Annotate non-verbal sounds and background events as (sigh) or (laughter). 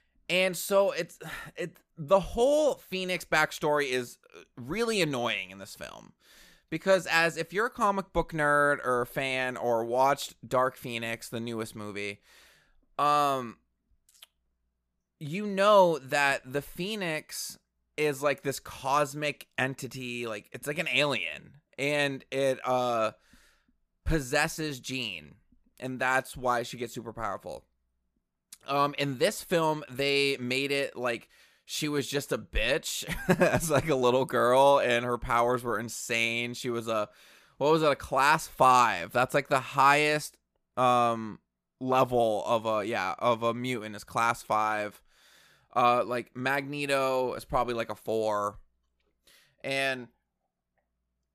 and so it's it. The whole Phoenix backstory is really annoying in this film, because as if you're a comic book nerd or a fan or watched Dark Phoenix, the newest movie, um you know that the phoenix is like this cosmic entity like it's like an alien and it uh possesses jean and that's why she gets super powerful um in this film they made it like she was just a bitch as (laughs) like a little girl and her powers were insane she was a what was it? a class five that's like the highest um level of a yeah of a mutant is class five uh, like Magneto is probably like a four, and